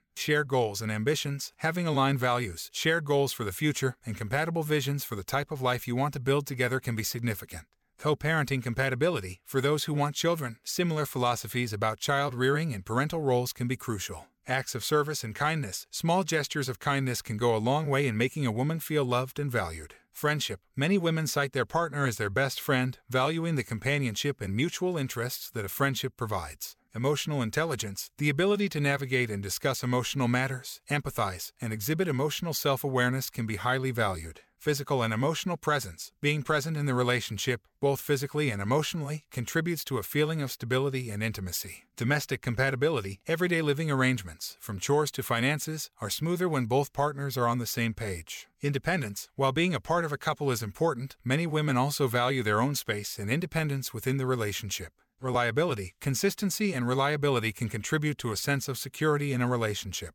Share goals and ambitions, having aligned values, shared goals for the future, and compatible visions for the type of life you want to build together can be significant. Co parenting compatibility for those who want children, similar philosophies about child rearing and parental roles can be crucial. Acts of service and kindness small gestures of kindness can go a long way in making a woman feel loved and valued. Friendship Many women cite their partner as their best friend, valuing the companionship and mutual interests that a friendship provides. Emotional intelligence, the ability to navigate and discuss emotional matters, empathize, and exhibit emotional self awareness can be highly valued. Physical and emotional presence, being present in the relationship, both physically and emotionally, contributes to a feeling of stability and intimacy. Domestic compatibility, everyday living arrangements, from chores to finances, are smoother when both partners are on the same page. Independence, while being a part of a couple is important, many women also value their own space and independence within the relationship. Reliability, consistency, and reliability can contribute to a sense of security in a relationship.